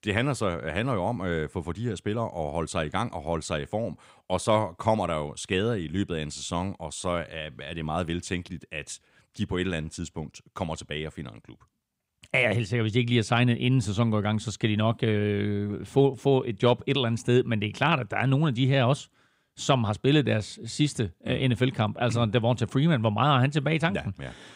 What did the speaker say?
det handler så handler jo om for at få de her spillere at holde sig i gang og holde sig i form. Og så kommer der jo skader i løbet af en sæson, og så er, er det meget veltænkeligt, at de på et eller andet tidspunkt kommer tilbage og finder en klub. Ja, jeg er helt sikkert, hvis de ikke lige har signet inden sæsonen går i gang, så skal de nok øh, få, få et job et eller andet sted. Men det er klart, at der er nogle af de her også, som har spillet deres sidste mm. uh, NFL-kamp. Altså Devonta Freeman, hvor meget har han tilbage i tanken? Ja, ja.